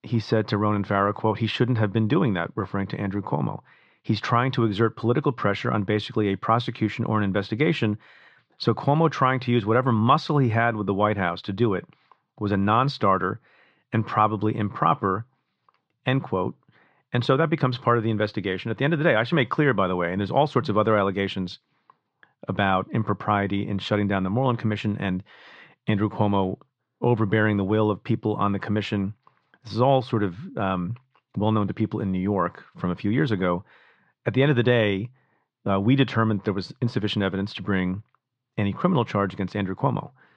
He said to Ronan Farrow, quote, he shouldn't have been doing that, referring to Andrew Cuomo. He's trying to exert political pressure on basically a prosecution or an investigation. So Cuomo trying to use whatever muscle he had with the White House to do it was a non starter and probably improper, end quote. And so that becomes part of the investigation. At the end of the day, I should make clear, by the way, and there's all sorts of other allegations about impropriety in shutting down the Moreland Commission and Andrew Cuomo overbearing the will of people on the commission. This is all sort of um, well known to people in New York from a few years ago. At the end of the day, uh, we determined there was insufficient evidence to bring any criminal charge against Andrew Cuomo.